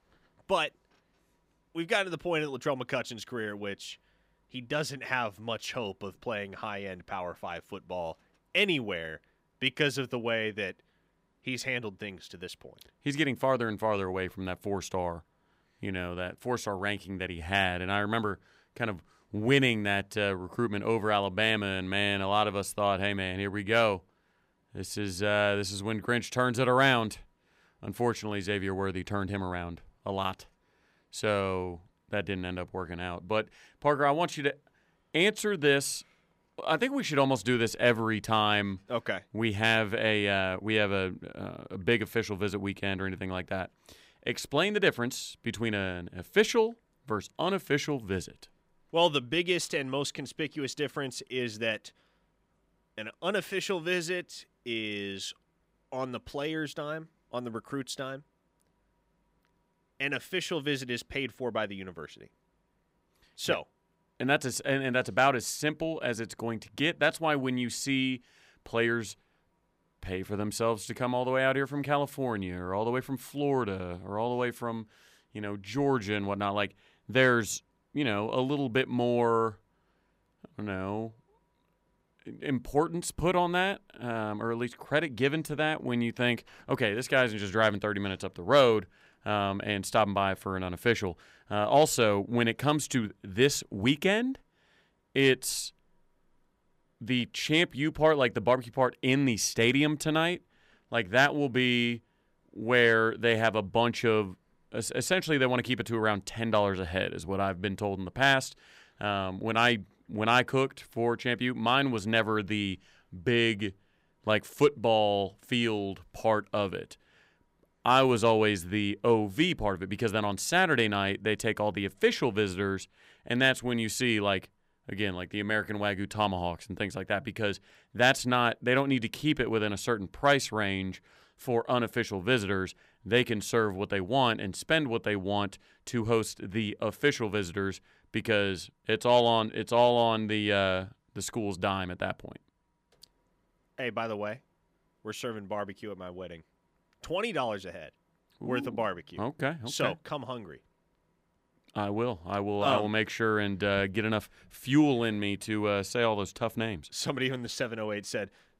But we've gotten to the point at Latrell McCutcheon's career which he doesn't have much hope of playing high-end Power 5 football anywhere because of the way that – he's handled things to this point he's getting farther and farther away from that four star you know that four star ranking that he had and i remember kind of winning that uh, recruitment over alabama and man a lot of us thought hey man here we go this is uh, this is when grinch turns it around unfortunately xavier worthy turned him around a lot so that didn't end up working out but parker i want you to answer this i think we should almost do this every time okay we have a uh, we have a, uh, a big official visit weekend or anything like that explain the difference between an official versus unofficial visit well the biggest and most conspicuous difference is that an unofficial visit is on the player's dime on the recruit's dime an official visit is paid for by the university so yeah and that's a, and that's about as simple as it's going to get. That's why when you see players pay for themselves to come all the way out here from California or all the way from Florida or all the way from, you know, Georgia and whatnot like there's, you know, a little bit more I don't know importance put on that um, or at least credit given to that when you think okay, this guy isn't just driving 30 minutes up the road. Um, and stopping by for an unofficial. Uh, also, when it comes to this weekend, it's the Champ U part, like the barbecue part in the stadium tonight. Like that will be where they have a bunch of, essentially, they want to keep it to around $10 a head, is what I've been told in the past. Um, when, I, when I cooked for Champ U, mine was never the big, like, football field part of it. I was always the ov part of it because then on Saturday night they take all the official visitors, and that's when you see like again like the American Wagyu tomahawks and things like that because that's not they don't need to keep it within a certain price range for unofficial visitors they can serve what they want and spend what they want to host the official visitors because it's all on it's all on the uh, the school's dime at that point. Hey, by the way, we're serving barbecue at my wedding. $20 a head Ooh. worth of barbecue. Okay, okay. So come hungry. I will. I will, um, I will make sure and uh, get enough fuel in me to uh, say all those tough names. Somebody in the 708 said,